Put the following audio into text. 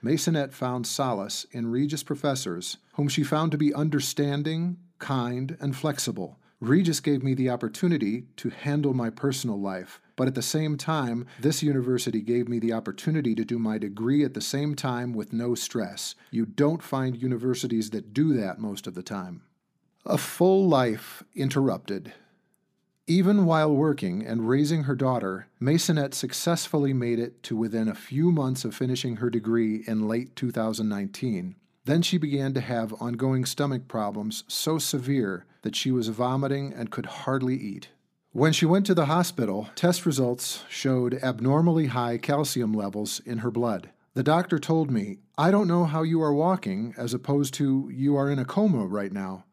Masonette found solace in Regis professors, whom she found to be understanding, kind, and flexible. Regis gave me the opportunity to handle my personal life, but at the same time, this university gave me the opportunity to do my degree at the same time with no stress. You don't find universities that do that most of the time. A full life interrupted. Even while working and raising her daughter, Masonette successfully made it to within a few months of finishing her degree in late 2019. Then she began to have ongoing stomach problems so severe that she was vomiting and could hardly eat. When she went to the hospital, test results showed abnormally high calcium levels in her blood. The doctor told me, I don't know how you are walking, as opposed to, you are in a coma right now.